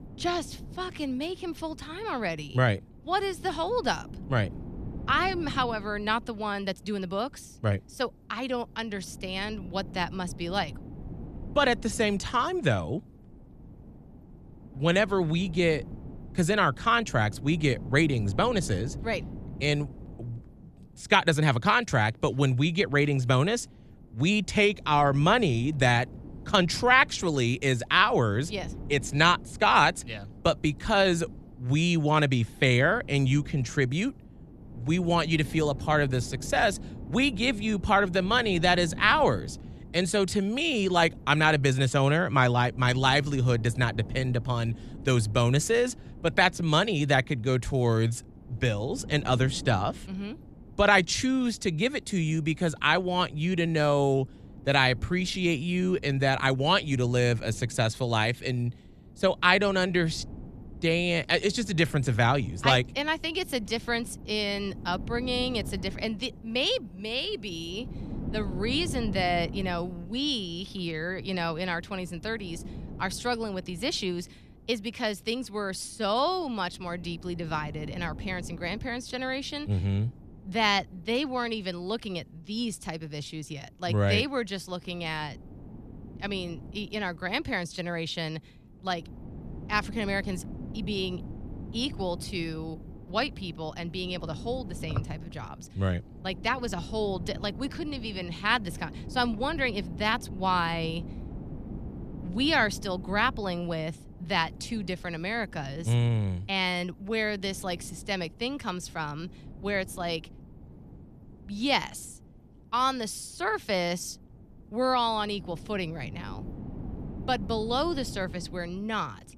just fucking make him full-time already right what is the hold up right I'm however not the one that's doing the books right so I don't understand what that must be like but at the same time, though, whenever we get, because in our contracts, we get ratings bonuses. Right. And Scott doesn't have a contract, but when we get ratings bonus, we take our money that contractually is ours. Yes. It's not Scott's. Yeah. But because we want to be fair and you contribute, we want you to feel a part of the success. We give you part of the money that is ours. And so, to me, like I'm not a business owner. My life, my livelihood, does not depend upon those bonuses. But that's money that could go towards bills and other stuff. Mm-hmm. But I choose to give it to you because I want you to know that I appreciate you and that I want you to live a successful life. And so, I don't understand. It's just a difference of values, I, like. And I think it's a difference in upbringing. It's a difference, and the, may maybe. The reason that you know we here, you know, in our twenties and thirties, are struggling with these issues, is because things were so much more deeply divided in our parents and grandparents' generation mm-hmm. that they weren't even looking at these type of issues yet. Like right. they were just looking at, I mean, in our grandparents' generation, like African Americans being equal to white people and being able to hold the same type of jobs. Right. Like that was a whole di- like we couldn't have even had this kind. Con- so I'm wondering if that's why we are still grappling with that two different americas mm. and where this like systemic thing comes from, where it's like yes, on the surface we're all on equal footing right now. But below the surface we're not.